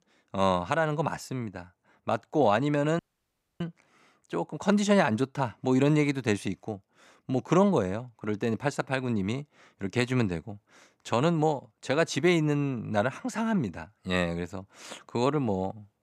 하라는 거 맞습니다. 맞고 아니면은 조금 컨디션이 안 좋다. 뭐 이런 얘기도 될수 있고. 뭐 그런 거예요. 그럴 때는 팔사팔구 님이 이렇게 해 주면 되고. 저는 뭐 제가 집에 있는 날은 항상 합니다. 예, 그래서 그거를 뭐